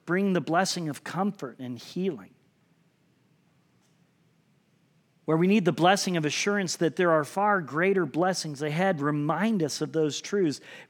bring the blessing of comfort and healing. Where we need the blessing of assurance that there are far greater blessings ahead, remind us of those truths.